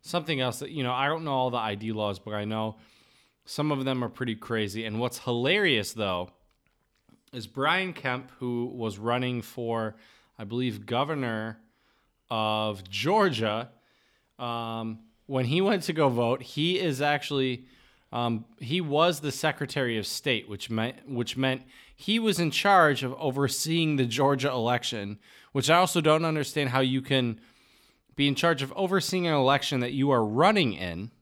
something else that you know i don't know all the id laws but i know some of them are pretty crazy and what's hilarious though is brian kemp who was running for i believe governor of georgia um, when he went to go vote he is actually um, he was the secretary of state which meant which meant he was in charge of overseeing the georgia election which i also don't understand how you can be in charge of overseeing an election that you are running in